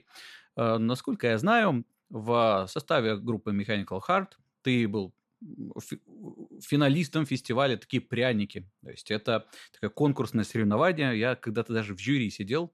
Насколько я знаю, в составе группы Mechanical Heart ты был... Финалистам фестиваля такие пряники. То есть, это такое конкурсное соревнование. Я когда-то даже в жюри сидел,